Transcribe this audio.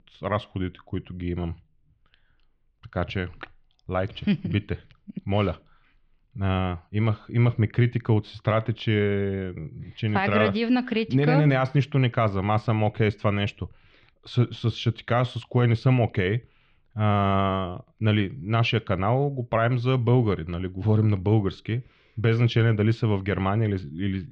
разходите, които ги имам. Така че, лайкче, бите, моля. А, имах, имахме критика от сестрата, че. че това ни е трябва... градивна критика. Не, не, не, аз нищо не казвам. Аз съм окей okay с това нещо. С, с ще ти кажа с кое не съм окей. Okay. Нали, нашия канал го правим за българи, нали? Говорим на български. Без значение дали са в Германия или, или,